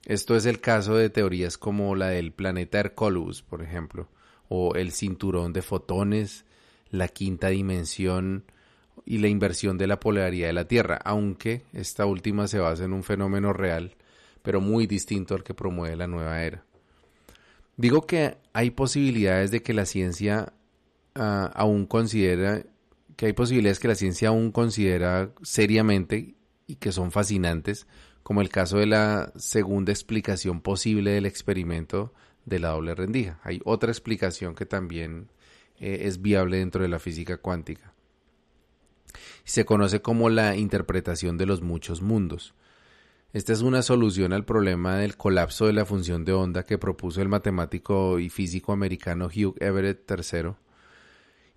Esto es el caso de teorías como la del planeta Hercolus, por ejemplo, o el cinturón de fotones, la quinta dimensión y la inversión de la polaridad de la Tierra, aunque esta última se basa en un fenómeno real. Pero muy distinto al que promueve la nueva era, digo que hay posibilidades de que la ciencia uh, aún considera, que hay posibilidades que la ciencia aún considera seriamente y que son fascinantes, como el caso de la segunda explicación posible del experimento de la doble rendija. Hay otra explicación que también eh, es viable dentro de la física cuántica. Se conoce como la interpretación de los muchos mundos. Esta es una solución al problema del colapso de la función de onda que propuso el matemático y físico americano Hugh Everett III